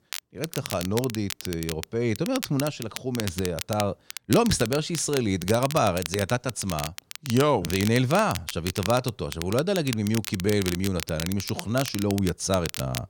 נראית אה... ככה, נורדית, אירופאית, אומרת תמונה שלקחו מאיזה אתר, לא, מסתבר שהיא ישראלית, גרה בארץ, זה יתת את עצמה, והיא נעלבה. עכשיו, היא תבעת אותו, עכשיו, הוא לא ידע להגיד ממי הוא קיבל ולמי הוא נתן, אני משוכנע שלא הוא יצר את